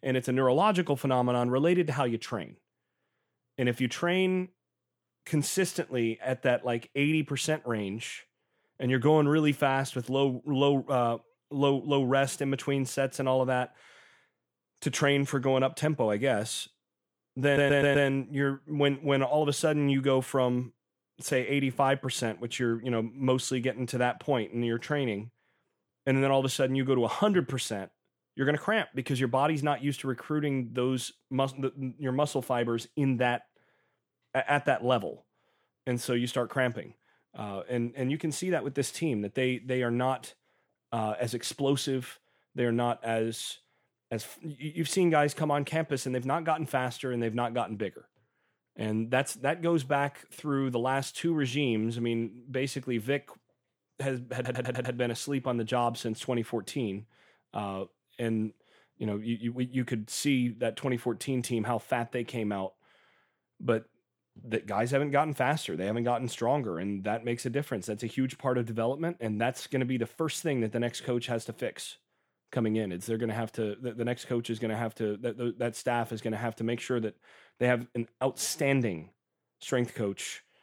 and it's a neurological phenomenon related to how you train and if you train consistently at that like 80% range and you're going really fast with low low uh, low low rest in between sets and all of that to train for going up tempo, I guess, then you're when when all of a sudden you go from say eighty five percent, which you're you know mostly getting to that point in your training, and then all of a sudden you go to a hundred percent, you're going to cramp because your body's not used to recruiting those mus- the, your muscle fibers in that at that level, and so you start cramping, uh, and and you can see that with this team that they they are not uh, as explosive, they are not as as f- you've seen guys come on campus and they've not gotten faster and they've not gotten bigger and that's that goes back through the last two regimes i mean basically vic has had been asleep on the job since 2014 uh and you know you you, you could see that 2014 team how fat they came out but the guys haven't gotten faster they haven't gotten stronger and that makes a difference that's a huge part of development and that's going to be the first thing that the next coach has to fix coming in it's they're going to have to the, the next coach is going to have to that, the, that staff is going to have to make sure that they have an outstanding strength coach